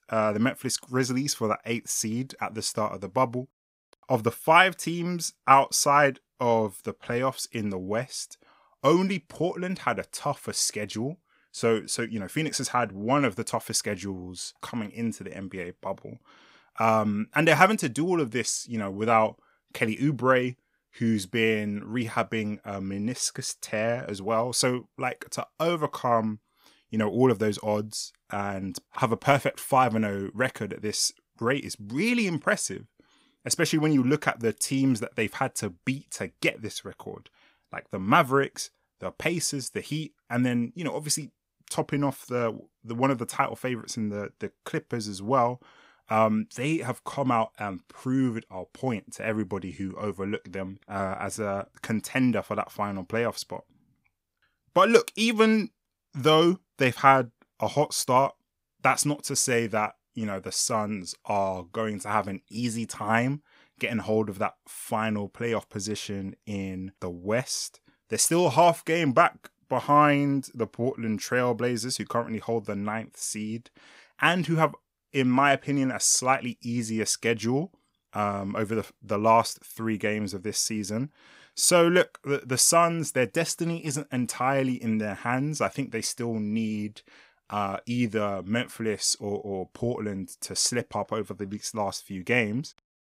uh, the Memphis Grizzlies for the eighth seed at the start of the bubble. Of the five teams outside of the playoffs in the West, only Portland had a tougher schedule. So, so you know, Phoenix has had one of the toughest schedules coming into the NBA bubble, um, and they're having to do all of this, you know, without Kelly Oubre, who's been rehabbing a meniscus tear as well. So, like, to overcome. You know all of those odds and have a perfect five zero record at this rate is really impressive, especially when you look at the teams that they've had to beat to get this record, like the Mavericks, the Pacers, the Heat, and then you know obviously topping off the the one of the title favorites in the the Clippers as well. Um, they have come out and proved our point to everybody who overlooked them uh, as a contender for that final playoff spot. But look, even. Though they've had a hot start, that's not to say that you know the Suns are going to have an easy time getting hold of that final playoff position in the West. They're still half game back behind the Portland Trailblazers, who currently hold the ninth seed, and who have, in my opinion, a slightly easier schedule um, over the, the last three games of this season. So look, the, the Suns their destiny isn't entirely in their hands. I think they still need uh either Memphis or, or Portland to slip up over the last few games.